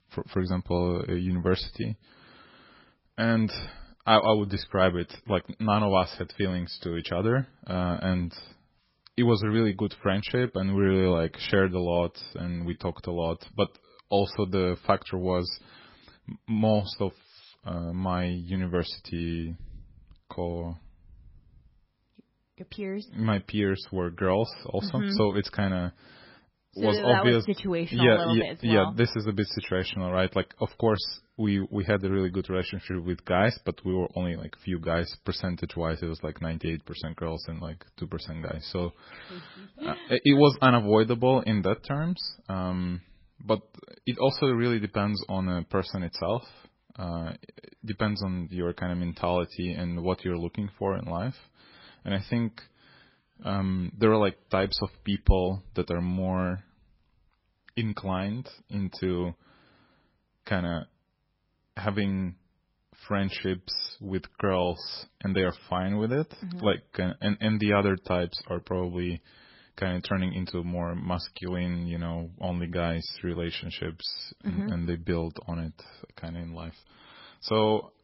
for for example, a university, and I, I would describe it like none of us had feelings to each other uh, and it was a really good friendship and we really like shared a lot and we talked a lot but also the factor was most of uh, my university co your peers my peers were girls also mm-hmm. so it's kind of so was that obvious was situational yeah, a little yeah, bit as well. yeah this is a bit situational right like of course we we had a really good relationship with guys but we were only like a few guys percentage wise it was like 98% girls and like 2% guys so uh, it um, was unavoidable in that terms um but it also really depends on a person itself uh it depends on your kind of mentality and what you're looking for in life and i think um, there are like types of people that are more inclined into kind of having friendships with girls, and they are fine with it. Mm-hmm. Like, and and the other types are probably kind of turning into more masculine, you know, only guys relationships, and, mm-hmm. and they build on it kind of in life. So,